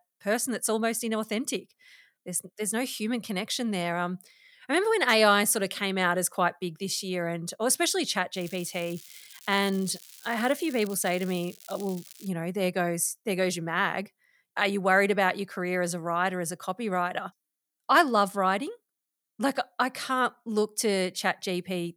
person that's almost inauthentic. There's there's no human connection there. Um I remember when AI sort of came out as quite big this year, and or especially ChatGPT. And I had a few people say to me, oh, "Well, you know, there goes there goes your mag. Are you worried about your career as a writer as a copywriter?" I love writing. Like I can't look to